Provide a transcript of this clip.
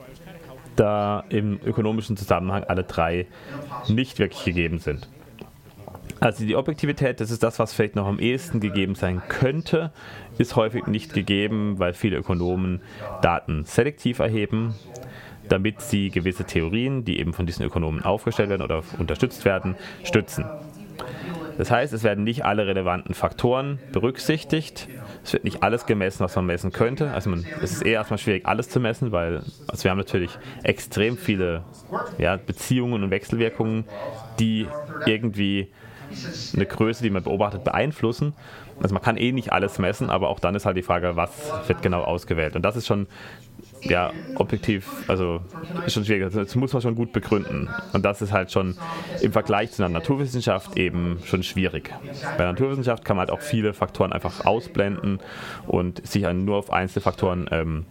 da im ökonomischen Zusammenhang alle drei nicht wirklich gegeben sind. Also die Objektivität, das ist das, was vielleicht noch am ehesten gegeben sein könnte, ist häufig nicht gegeben, weil viele Ökonomen Daten selektiv erheben, damit sie gewisse Theorien, die eben von diesen Ökonomen aufgestellt werden oder unterstützt werden, stützen. Das heißt, es werden nicht alle relevanten Faktoren berücksichtigt, es wird nicht alles gemessen, was man messen könnte. Also man, es ist eher erstmal schwierig, alles zu messen, weil also wir haben natürlich extrem viele ja, Beziehungen und Wechselwirkungen, die irgendwie eine Größe, die man beobachtet, beeinflussen. Also man kann eh nicht alles messen, aber auch dann ist halt die Frage, was wird genau ausgewählt? Und das ist schon ja, objektiv, also Schon schwierig. Das muss man schon gut begründen. Und das ist halt schon im Vergleich zu einer Naturwissenschaft eben schon schwierig. Bei Naturwissenschaft kann man halt auch viele Faktoren einfach ausblenden und sich halt nur auf einzelne Faktoren ähm,